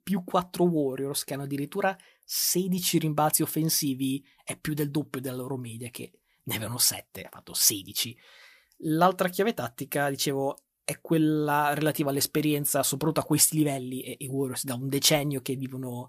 più 4 Warriors che hanno addirittura 16 rimbalzi offensivi è più del doppio della loro media, che ne avevano 7, ha fatto 16. L'altra chiave tattica, dicevo, è quella relativa all'esperienza, soprattutto a questi livelli. E i Warriors da un decennio che vivono